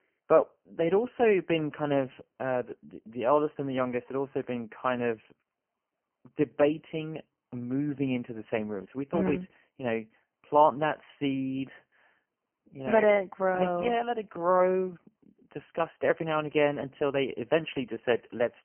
But they'd also been kind of, uh, the, the eldest and the youngest had also been kind of, debating moving into the same room. So we thought mm. we'd, you know, plant that seed, you know Let it grow. Make, yeah, let it grow. Discussed it every now and again until they eventually just said, let's